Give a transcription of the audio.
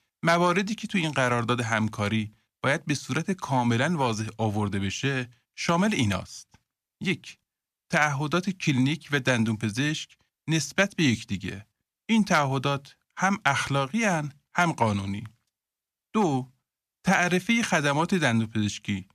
مواردی که تو این قرارداد همکاری باید به صورت کاملا واضح آورده بشه شامل ایناست. یک تعهدات کلینیک و دندون پزشک نسبت به یکدیگه. دیگه این تعهدات هم اخلاقی هم قانونی. دو، تعرفه خدمات دندو پزشکی